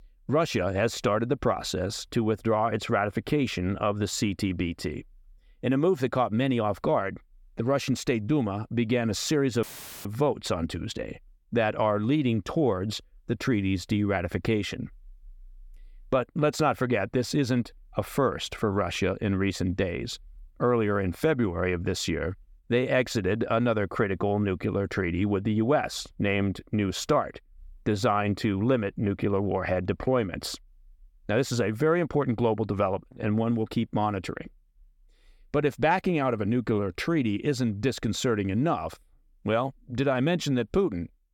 Russia has started the process to withdraw its ratification of the CTBT. In a move that caught many off guard, the Russian State Duma began a series of votes on Tuesday that are leading towards the treaty's deratification. But let's not forget, this isn't a first for Russia in recent days. Earlier in February of this year, they exited another critical nuclear treaty with the U.S., named New START, designed to limit nuclear warhead deployments. Now, this is a very important global development and one we'll keep monitoring. But if backing out of a nuclear treaty isn't disconcerting enough, well, did I mention that Putin